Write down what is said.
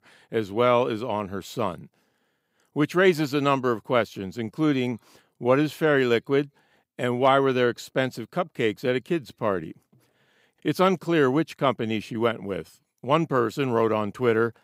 as well as on her son. Which raises a number of questions, including what is fairy liquid, and why were there expensive cupcakes at a kid's party? It's unclear which company she went with one person wrote on twitter: